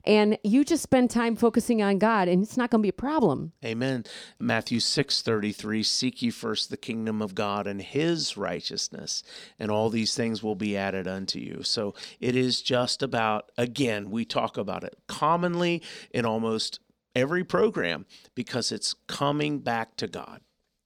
And you just spend time focusing on God and it's not going to be a problem. Amen. Matthew 6 33, Seek ye first the kingdom of God and his righteousness, and all these things will be added unto you. So it is just about, again, we talk about it commonly in almost every program because it's coming back to God.